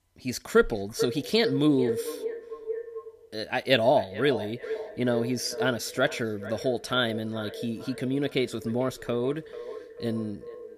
he's crippled so he can't move at all, really. You know, he's on a stretcher the whole time and like he he communicates with morse code and